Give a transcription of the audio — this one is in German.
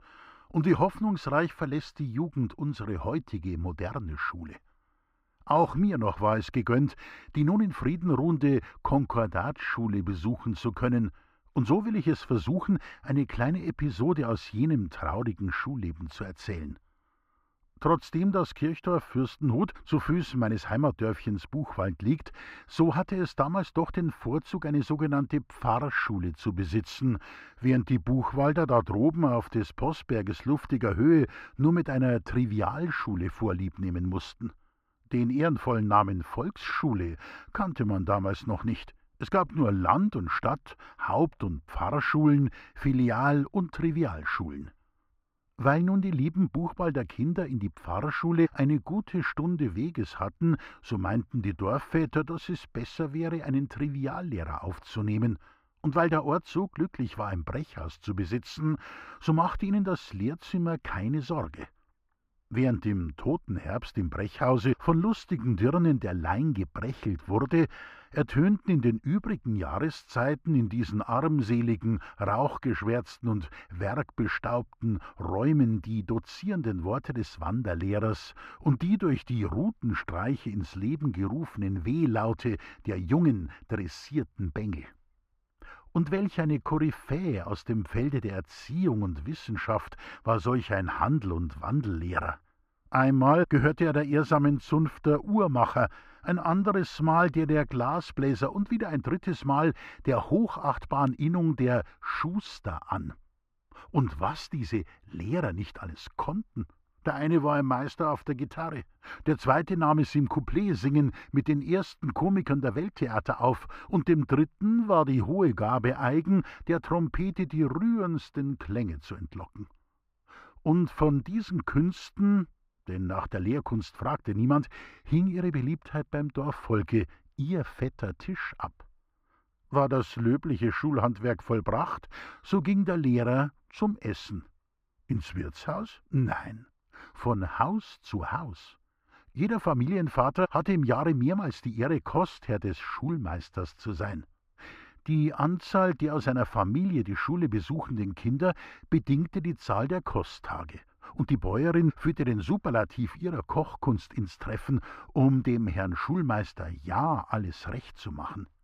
und wie hoffnungsreich verlässt die Jugend unsere heutige moderne Schule. Auch mir noch war es gegönnt, die nun in Frieden ruhende Konkordatschule besuchen zu können. Und so will ich es versuchen, eine kleine Episode aus jenem traurigen Schulleben zu erzählen. Trotzdem das Kirchdorf Fürstenhut zu Füßen meines Heimatdörfchens Buchwald liegt, so hatte es damals doch den Vorzug, eine sogenannte Pfarrschule zu besitzen, während die Buchwalder da droben auf des Postberges luftiger Höhe nur mit einer Trivialschule Vorlieb nehmen mussten. Den ehrenvollen Namen Volksschule kannte man damals noch nicht. Es gab nur Land und Stadt, Haupt- und Pfarrschulen, Filial- und Trivialschulen. Weil nun die lieben Buchwald der Kinder in die Pfarrschule eine gute Stunde Weges hatten, so meinten die Dorfväter, dass es besser wäre, einen Triviallehrer aufzunehmen, und weil der Ort so glücklich war, ein Brechhaus zu besitzen, so machte ihnen das Lehrzimmer keine Sorge. Während im toten Herbst im Brechhause von lustigen Dirnen der Lein gebrechelt wurde, ertönten in den übrigen Jahreszeiten in diesen armseligen, rauchgeschwärzten und werkbestaubten Räumen die dozierenden Worte des Wanderlehrers und die durch die Rutenstreiche ins Leben gerufenen Wehlaute der jungen, dressierten Bengel. Und welch eine Koryphäe aus dem Felde der Erziehung und Wissenschaft war solch ein Handel- und Wandellehrer! Einmal gehörte er der ehrsamen Zunft der Uhrmacher, ein anderes Mal der der Glasbläser und wieder ein drittes Mal der hochachtbaren Innung der Schuster an. Und was diese Lehrer nicht alles konnten. Der eine war ein Meister auf der Gitarre, der zweite nahm es im Couplet singen mit den ersten Komikern der Welttheater auf und dem dritten war die hohe Gabe eigen, der Trompete die rührendsten Klänge zu entlocken. Und von diesen Künsten... Denn nach der Lehrkunst fragte niemand, hing ihre Beliebtheit beim Dorfvolke ihr fetter Tisch ab. War das löbliche Schulhandwerk vollbracht, so ging der Lehrer zum Essen. Ins Wirtshaus? Nein. Von Haus zu Haus. Jeder Familienvater hatte im Jahre mehrmals die Ehre, Kostherr des Schulmeisters zu sein. Die Anzahl der aus einer Familie die Schule besuchenden Kinder bedingte die Zahl der Kosttage und die bäuerin führte den superlativ ihrer kochkunst ins treffen um dem herrn schulmeister ja alles recht zu machen